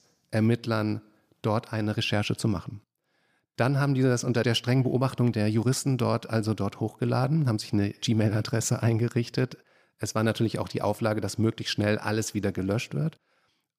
Ermittlern dort eine Recherche zu machen. Dann haben die das unter der strengen Beobachtung der Juristen dort also dort hochgeladen, haben sich eine Gmail Adresse eingerichtet. Es war natürlich auch die Auflage, dass möglichst schnell alles wieder gelöscht wird.